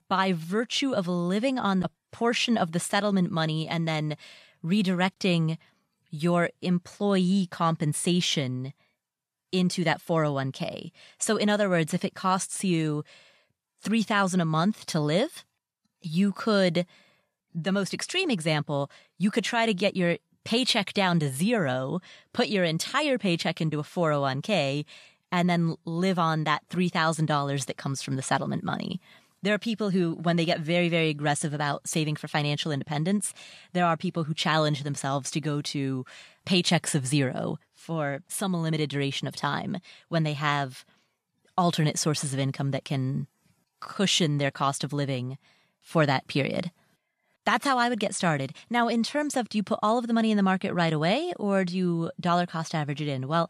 by virtue of living on a portion of the settlement money and then redirecting your employee compensation into that 401k. So in other words, if it costs you 3000 a month to live, you could, the most extreme example, you could try to get your paycheck down to zero, put your entire paycheck into a 401k, and then live on that $3,000 that comes from the settlement money. There are people who, when they get very, very aggressive about saving for financial independence, there are people who challenge themselves to go to paychecks of zero for some limited duration of time when they have alternate sources of income that can cushion their cost of living. For that period, that's how I would get started. Now, in terms of do you put all of the money in the market right away or do you dollar cost average it in? Well,